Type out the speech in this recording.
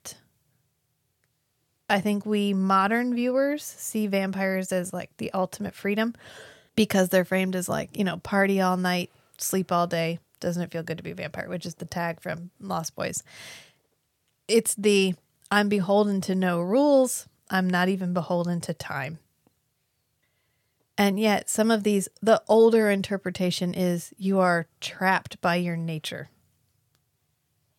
I think we modern viewers see vampires as like the ultimate freedom because they're framed as like, you know, party all night. Sleep all day. Doesn't it feel good to be a vampire? Which is the tag from Lost Boys. It's the I'm beholden to no rules. I'm not even beholden to time. And yet, some of these, the older interpretation is you are trapped by your nature.